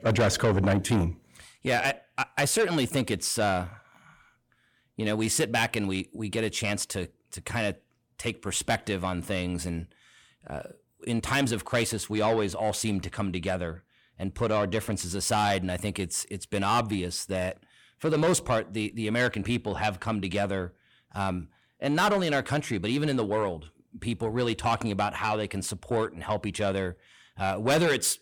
address COVID nineteen. Yeah, I, I certainly think it's uh, you know we sit back and we we get a chance to to kind of take perspective on things and. Uh, In times of crisis, we always all seem to come together and put our differences aside, and I think it's it's been obvious that, for the most part, the the American people have come together, um, and not only in our country but even in the world, people really talking about how they can support and help each other, uh, whether it's